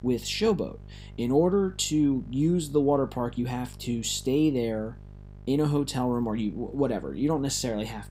with showboat. In order to use the water park you have to stay there in a hotel room or you whatever you don't necessarily have